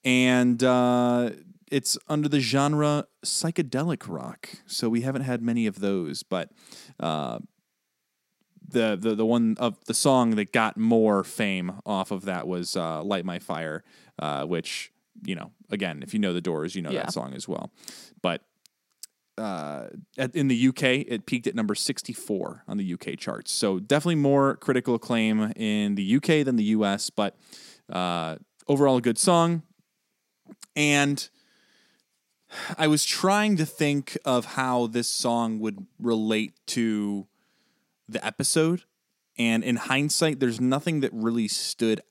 sixty seven, and. Uh, it's under the genre psychedelic rock, so we haven't had many of those. But uh, the the the one of the song that got more fame off of that was uh, "Light My Fire," uh, which you know, again, if you know the Doors, you know yeah. that song as well. But uh, at, in the UK, it peaked at number sixty four on the UK charts, so definitely more critical acclaim in the UK than the US. But uh, overall, a good song and. I was trying to think of how this song would relate to the episode, and in hindsight, there's nothing that really stood